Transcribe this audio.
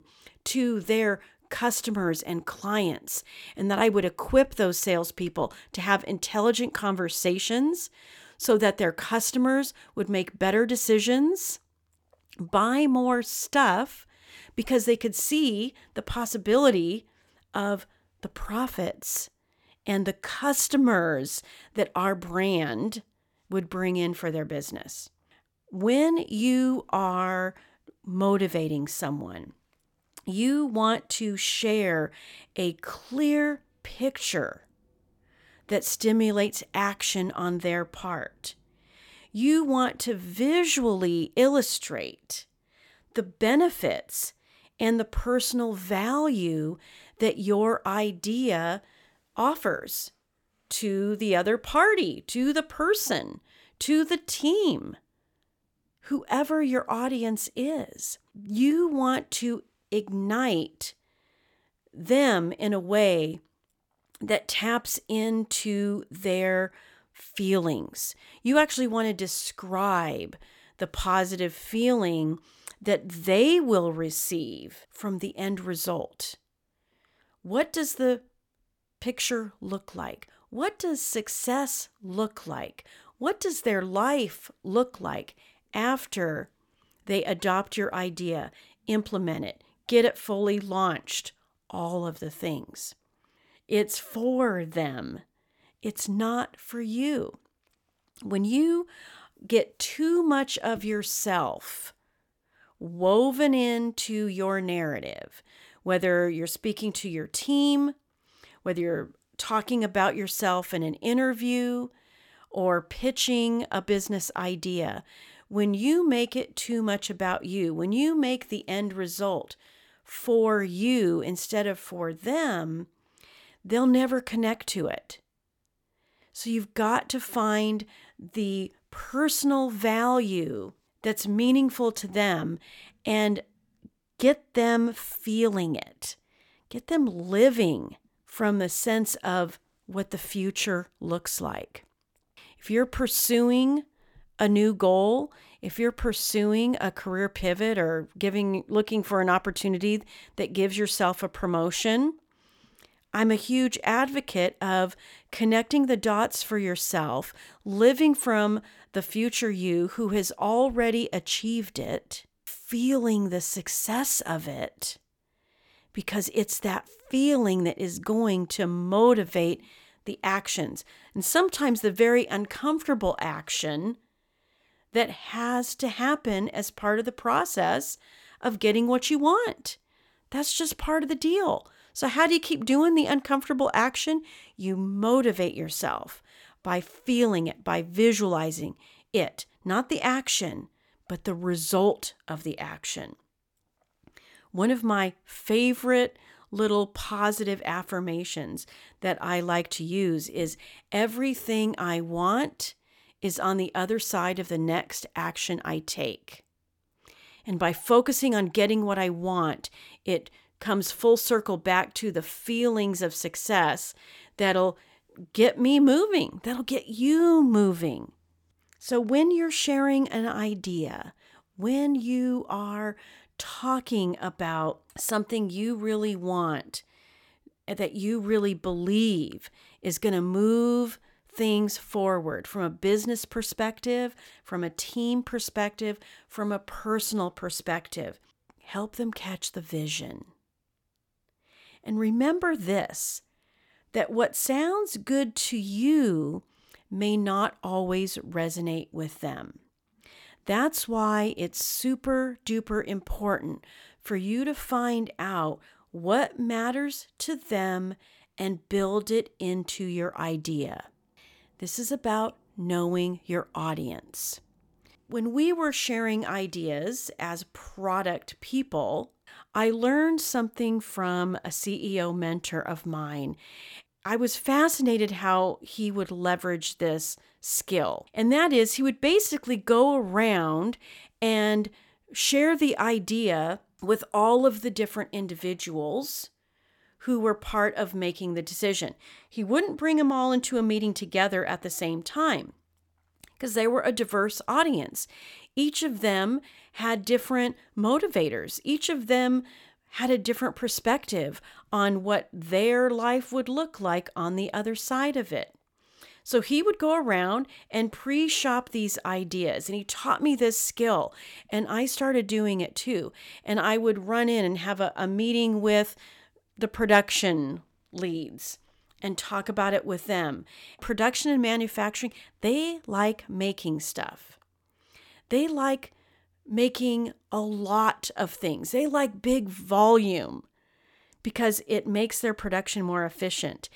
to their customers and clients. And that I would equip those salespeople to have intelligent conversations so that their customers would make better decisions, buy more stuff. Because they could see the possibility of the profits and the customers that our brand would bring in for their business. When you are motivating someone, you want to share a clear picture that stimulates action on their part. You want to visually illustrate the benefits. And the personal value that your idea offers to the other party, to the person, to the team, whoever your audience is. You want to ignite them in a way that taps into their feelings. You actually want to describe the positive feeling. That they will receive from the end result. What does the picture look like? What does success look like? What does their life look like after they adopt your idea, implement it, get it fully launched? All of the things. It's for them, it's not for you. When you get too much of yourself, Woven into your narrative, whether you're speaking to your team, whether you're talking about yourself in an interview or pitching a business idea, when you make it too much about you, when you make the end result for you instead of for them, they'll never connect to it. So you've got to find the personal value that's meaningful to them and get them feeling it get them living from the sense of what the future looks like if you're pursuing a new goal if you're pursuing a career pivot or giving, looking for an opportunity that gives yourself a promotion I'm a huge advocate of connecting the dots for yourself, living from the future you who has already achieved it, feeling the success of it, because it's that feeling that is going to motivate the actions. And sometimes the very uncomfortable action that has to happen as part of the process of getting what you want. That's just part of the deal. So, how do you keep doing the uncomfortable action? You motivate yourself by feeling it, by visualizing it, not the action, but the result of the action. One of my favorite little positive affirmations that I like to use is Everything I want is on the other side of the next action I take. And by focusing on getting what I want, it Comes full circle back to the feelings of success that'll get me moving, that'll get you moving. So when you're sharing an idea, when you are talking about something you really want, that you really believe is going to move things forward from a business perspective, from a team perspective, from a personal perspective, help them catch the vision. And remember this that what sounds good to you may not always resonate with them. That's why it's super duper important for you to find out what matters to them and build it into your idea. This is about knowing your audience. When we were sharing ideas as product people, I learned something from a CEO mentor of mine. I was fascinated how he would leverage this skill. And that is, he would basically go around and share the idea with all of the different individuals who were part of making the decision. He wouldn't bring them all into a meeting together at the same time. Because they were a diverse audience. Each of them had different motivators. Each of them had a different perspective on what their life would look like on the other side of it. So he would go around and pre shop these ideas. And he taught me this skill. And I started doing it too. And I would run in and have a, a meeting with the production leads. And talk about it with them. Production and manufacturing, they like making stuff. They like making a lot of things. They like big volume because it makes their production more efficient.